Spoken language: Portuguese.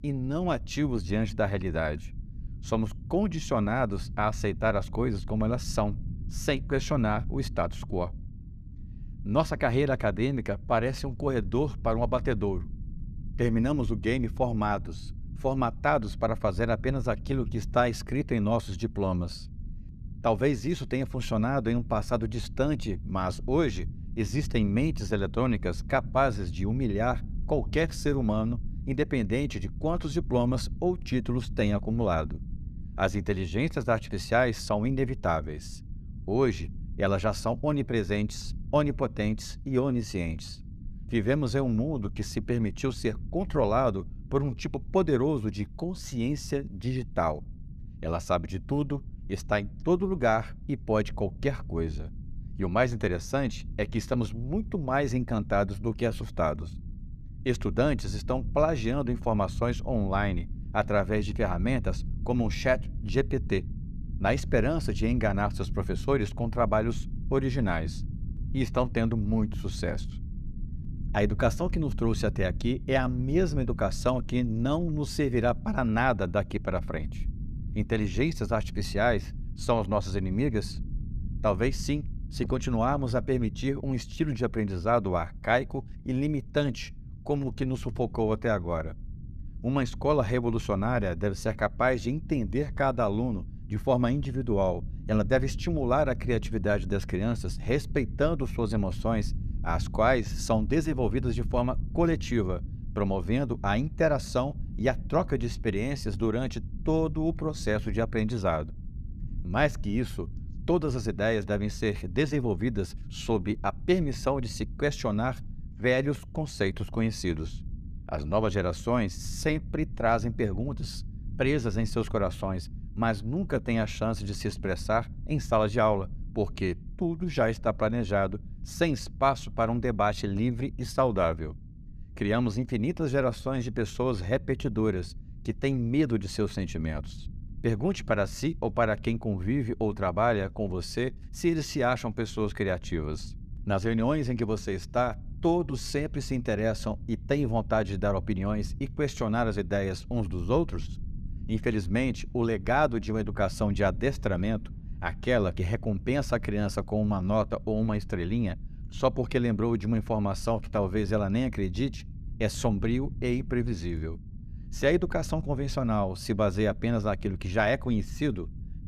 e não ativos diante da realidade. Somos condicionados a aceitar as coisas como elas são, sem questionar o status quo. Nossa carreira acadêmica parece um corredor para um abatedouro. Terminamos o game formados, formatados para fazer apenas aquilo que está escrito em nossos diplomas. Talvez isso tenha funcionado em um passado distante, mas hoje existem mentes eletrônicas capazes de humilhar qualquer ser humano, independente de quantos diplomas ou títulos tenha acumulado. As inteligências artificiais são inevitáveis. Hoje, elas já são onipresentes, onipotentes e oniscientes. Vivemos em um mundo que se permitiu ser controlado por um tipo poderoso de consciência digital. Ela sabe de tudo. Está em todo lugar e pode qualquer coisa. E o mais interessante é que estamos muito mais encantados do que assustados. Estudantes estão plagiando informações online através de ferramentas como o Chat GPT, na esperança de enganar seus professores com trabalhos originais. E estão tendo muito sucesso. A educação que nos trouxe até aqui é a mesma educação que não nos servirá para nada daqui para frente. Inteligências artificiais são as nossas inimigas? Talvez sim, se continuarmos a permitir um estilo de aprendizado arcaico e limitante como o que nos sufocou até agora. Uma escola revolucionária deve ser capaz de entender cada aluno de forma individual. Ela deve estimular a criatividade das crianças, respeitando suas emoções, as quais são desenvolvidas de forma coletiva. Promovendo a interação e a troca de experiências durante todo o processo de aprendizado. Mais que isso, todas as ideias devem ser desenvolvidas sob a permissão de se questionar velhos conceitos conhecidos. As novas gerações sempre trazem perguntas presas em seus corações, mas nunca têm a chance de se expressar em sala de aula, porque tudo já está planejado, sem espaço para um debate livre e saudável. Criamos infinitas gerações de pessoas repetidoras que têm medo de seus sentimentos. Pergunte para si ou para quem convive ou trabalha com você se eles se acham pessoas criativas. Nas reuniões em que você está, todos sempre se interessam e têm vontade de dar opiniões e questionar as ideias uns dos outros? Infelizmente, o legado de uma educação de adestramento, aquela que recompensa a criança com uma nota ou uma estrelinha, só porque lembrou de uma informação que talvez ela nem acredite, é sombrio e imprevisível. Se a educação convencional se baseia apenas naquilo que já é conhecido,